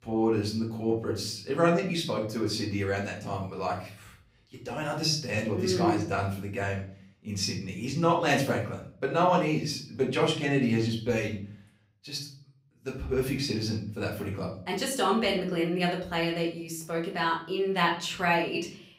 and the corporates, everyone that you spoke to at Sydney around that time were like, you don't understand what mm. this guy has done for the game in Sydney. He's not Lance Franklin, but no one is. But Josh Kennedy has just been just. The perfect citizen for that footy club. And just on Ben McGlynn, the other player that you spoke about in that trade,